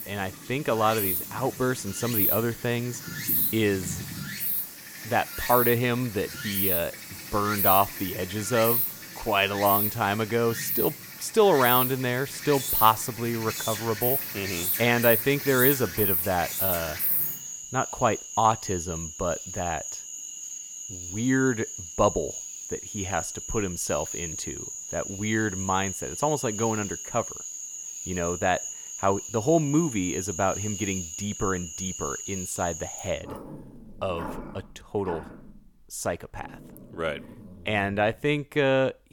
And I think a lot of these outbursts and some of the other things is that part of him that he uh, burned off the edges of quite a long time ago still still around in there still possibly recoverable mm-hmm. and i think there is a bit of that uh, not quite autism but that weird bubble that he has to put himself into that weird mindset it's almost like going undercover you know that how the whole movie is about him getting deeper and deeper inside the head of a total psychopath. Right. And I think